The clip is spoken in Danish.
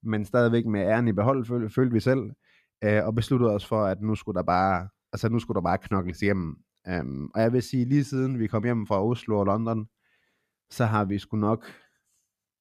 men stadigvæk med æren i behold, føl- følte vi selv, øh, og besluttede os for, at nu skulle der bare, altså nu skulle der bare knokles hjem. Um, og jeg vil sige, lige siden vi kom hjem fra Oslo og London, så har vi sgu nok,